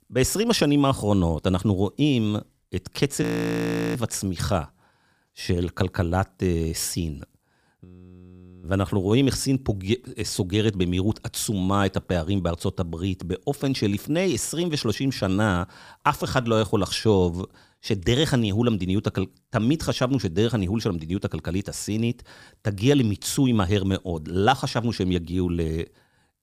ב-20 השנים האחרונות אנחנו רואים את קצב הצמיחה של כלכלת סין. ואנחנו רואים איך סין פוג... סוגרת במהירות עצומה את הפערים בארצות הברית, באופן שלפני 20 ו-30 שנה אף אחד לא יכול לחשוב שדרך הניהול של המדיניות, הכל... תמיד חשבנו שדרך הניהול של המדיניות הכלכלית הסינית תגיע למיצוי מהר מאוד. לא חשבנו שהם יגיעו ל...